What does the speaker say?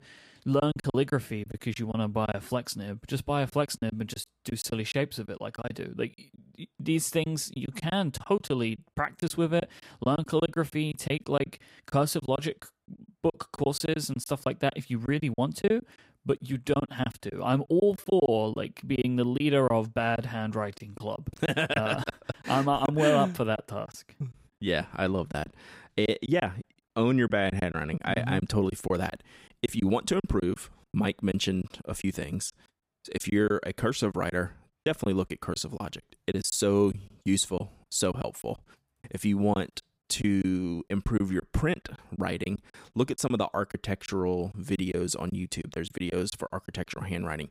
Learn calligraphy because you want to buy a flex nib. Just buy a flex nib and just do silly shapes of it, like I do. Like these things, you can totally practice with it, learn calligraphy, take like cursive logic book courses and stuff like that if you really want to, but you don't have to. I'm all for like being the leader of bad handwriting club. Uh, I'm, I'm well up for that task. Yeah, I love that. It, yeah. Own your bad handwriting. I, mm-hmm. I'm totally for that. If you want to improve, Mike mentioned a few things. If you're a cursive writer, definitely look at Cursive Logic. It is so useful, so helpful. If you want to improve your print writing, look at some of the architectural videos on YouTube. There's videos for architectural